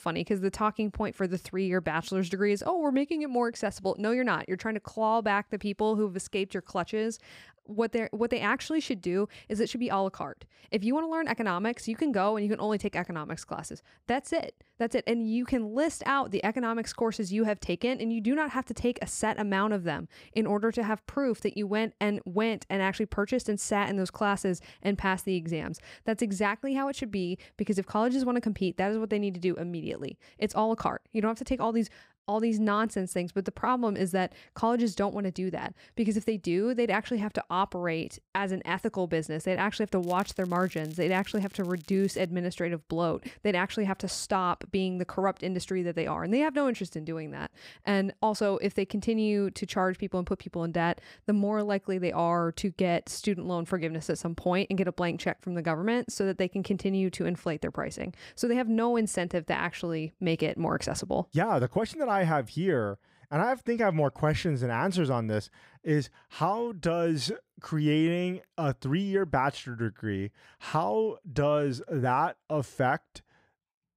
funny because the talking point for the three year bachelor's degree is, oh, we're making it more accessible. No, you're not. You're trying to claw back the people who have escaped your clutches what they what they actually should do is it should be a la carte if you want to learn economics you can go and you can only take economics classes that's it that's it and you can list out the economics courses you have taken and you do not have to take a set amount of them in order to have proof that you went and went and actually purchased and sat in those classes and passed the exams that's exactly how it should be because if colleges want to compete that is what they need to do immediately it's all a cart you don't have to take all these all these nonsense things. But the problem is that colleges don't want to do that because if they do, they'd actually have to operate as an ethical business. They'd actually have to watch their margins. They'd actually have to reduce administrative bloat. They'd actually have to stop being the corrupt industry that they are. And they have no interest in doing that. And also if they continue to charge people and put people in debt, the more likely they are to get student loan forgiveness at some point and get a blank check from the government so that they can continue to inflate their pricing. So they have no incentive to actually make it more accessible. Yeah. The question that I have here and I think I have more questions than answers on this is how does creating a three year bachelor degree how does that affect